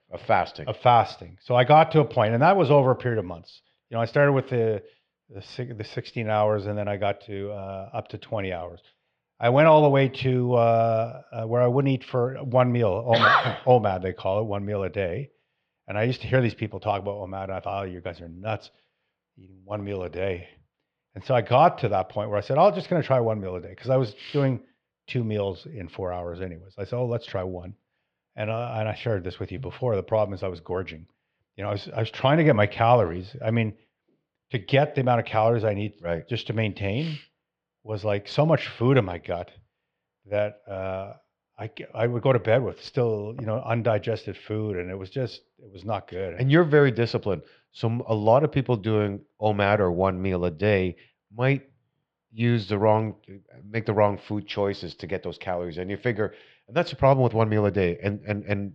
a fasting, a fasting. So I got to a point and that was over a period of months. You know, I started with the the, the 16 hours and then I got to uh up to 20 hours. I went all the way to uh, uh, where I wouldn't eat for one meal, omad they call it, one meal a day, and I used to hear these people talk about omad, and I thought, oh, you guys are nuts, eating one meal a day. And so I got to that point where I said, oh, i will just going to try one meal a day because I was doing two meals in four hours anyways. I said, oh, let's try one, and, uh, and I shared this with you before. The problem is I was gorging, you know, I was I was trying to get my calories. I mean, to get the amount of calories I need right. just to maintain. Was like so much food in my gut that uh, I, I would go to bed with still you know undigested food and it was just it was not good. And you're very disciplined, so a lot of people doing OMAD or one meal a day might use the wrong make the wrong food choices to get those calories. And you figure, and that's the problem with one meal a day. And and and